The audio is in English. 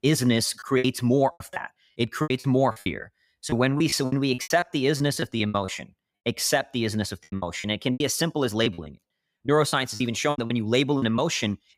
isness creates more of that it creates more fear so when we so when we accept the isness of the emotion accept the isness of the emotion it can be as simple as labeling it neuroscience has even shown that when you label an emotion